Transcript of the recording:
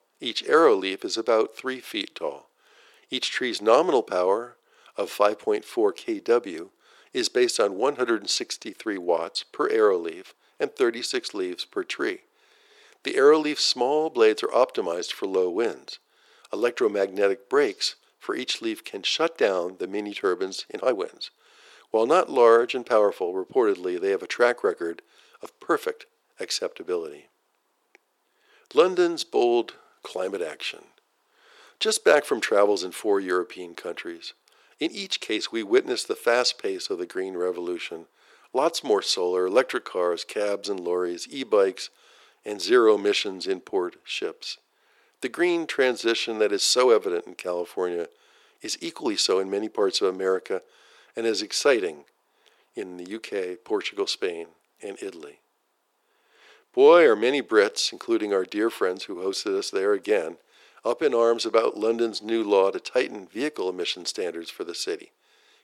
Each arrow leaf is about 3 feet tall. Each tree's nominal power of 5.4 kW is based on 163 watts per arrow leaf and 36 leaves per tree. The arrow leaf's small blades are optimized for low winds. Electromagnetic brakes. For each leaf can shut down the mini turbines in high winds. While not large and powerful, reportedly they have a track record of perfect acceptability. London's bold climate action. Just back from travels in four European countries. In each case, we witnessed the fast pace of the green revolution lots more solar, electric cars, cabs and lorries, e bikes, and zero emissions in port ships. The green transition that is so evident in California is equally so in many parts of America and is exciting in the UK, Portugal, Spain, and Italy. Boy, are many Brits, including our dear friends who hosted us there again, up in arms about London's new law to tighten vehicle emission standards for the city.